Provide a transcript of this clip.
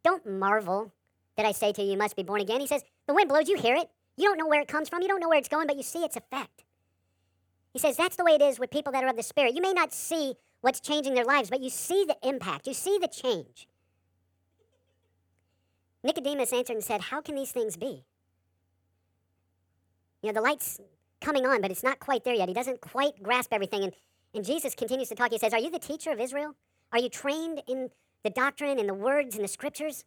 don't marvel that I say to you, you must be born again. He says, The wind blows, you hear it. You don't know where it comes from, you don't know where it's going, but you see its effect. He says, That's the way it is with people that are of the Spirit. You may not see what's changing their lives, but you see the impact, you see the change. Nicodemus answered and said, How can these things be? You know, the light's coming on, but it's not quite there yet. He doesn't quite grasp everything. And, and Jesus continues to talk. He says, Are you the teacher of Israel? Are you trained in the doctrine and the words and the scriptures,